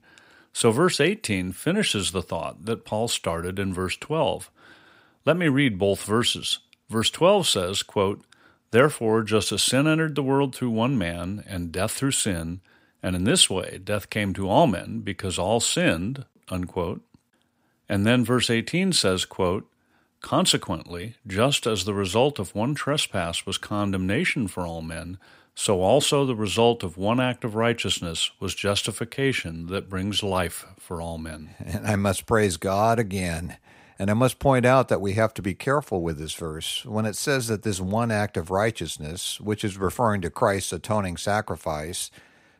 So verse 18 finishes the thought that Paul started in verse 12. Let me read both verses. Verse 12 says, quote, Therefore, just as sin entered the world through one man, and death through sin, and in this way death came to all men, because all sinned. Unquote. And then verse 18 says, quote, Consequently, just as the result of one trespass was condemnation for all men, so also the result of one act of righteousness was justification that brings life for all men. And I must praise God again. And I must point out that we have to be careful with this verse. When it says that this one act of righteousness, which is referring to Christ's atoning sacrifice,